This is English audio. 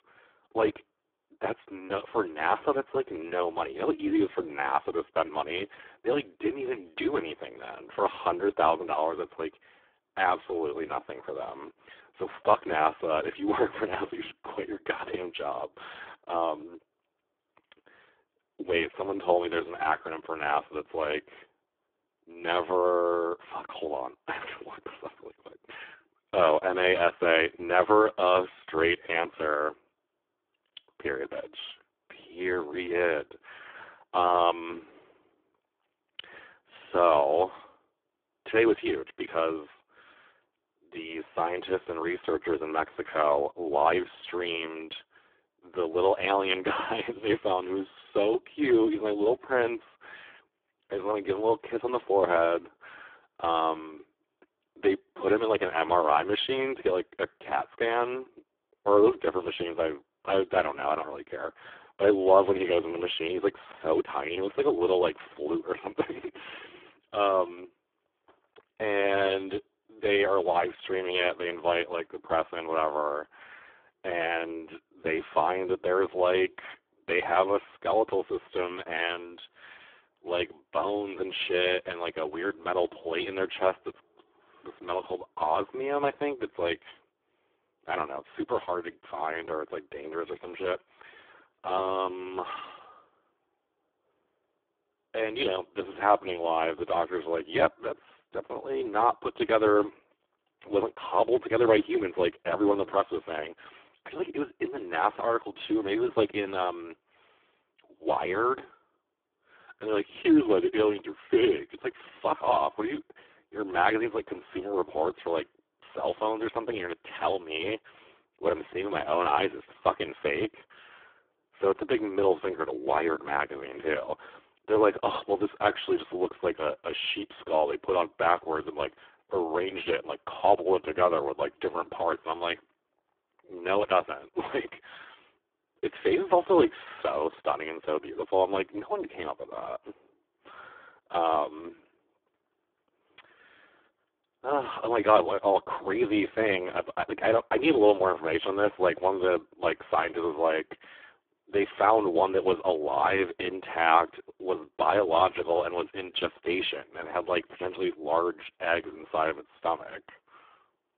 Like, that's no for NASA. That's like no money. You know how easy it is for NASA to spend money. They like didn't even do anything then for a hundred thousand dollars. that's, like absolutely nothing for them. So fuck NASA. And if you work for NASA, you should quit your goddamn job. Um, wait, someone told me there's an acronym for NASA. That's like never. Fuck. Hold on. I have to look this up really quick. Oh, N A S A. Never a straight answer. Period, bitch. Period. Um So today was huge because the scientists and researchers in Mexico live streamed the little alien guy that they found who's so cute. He's my little prince. I just want to give him a little kiss on the forehead. Um they put him in like an MRI machine to get like a CAT scan. Or those different machines I I, I don't know, I don't really care, but I love when he goes in the machine. he's like so tiny he looks like a little like flute or something um and they are live streaming it they invite like the press in whatever, and they find that there's like they have a skeletal system and like bones and shit and like a weird metal plate in their chest that's this metal called osmium, I think that's like. I don't know, super hard to find or it's like dangerous or some shit. Um And you know, this is happening live. The doctors are like, Yep, that's definitely not put together. It wasn't cobbled together by humans, like everyone in the press was saying. I feel like it was in the NASA article too, or maybe it was like in um Wired. And they're like, Here's why the aliens are fake. It's like, fuck off. What are you your magazines like consumer reports for like cell phones or something and you're gonna tell me what i'm seeing with my own eyes is fucking fake so it's a big middle finger to wired magazine too they're like oh well this actually just looks like a, a sheep skull they put on backwards and like arranged it and like cobbled it together with like different parts and i'm like no it doesn't like its face is also like so stunning and so beautiful i'm like no one came up with that um Oh my god! what All crazy thing. About, like, I don't. I need a little more information on this. Like, one of the like scientists was like, they found one that was alive, intact, was biological, and was in gestation, and had like potentially large eggs inside of its stomach.